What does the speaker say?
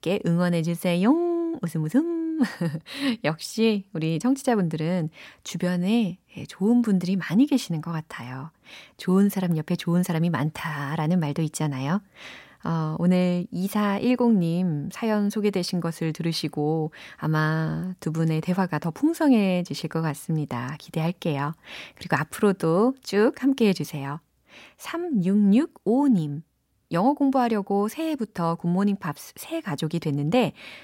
응원해 주세요. 웃음 웃음 역시 우리 청취자분들은 주변에 좋은 분들이 많이 계시는 것 같아요. 좋은 사람 옆에 좋은 사람이 많다라는 말도 있잖아요. 어, 오늘 2410님 사연 소개되신 것을 들으시고 아마 두 분의 대화가 더 풍성해지실 것 같습니다. 기대할게요. 그리고 앞으로도 쭉 함께해 주세요. 3665님. 영어 공부하려고 새해부터 굿모닝 팝새 새해 가족이 됐는데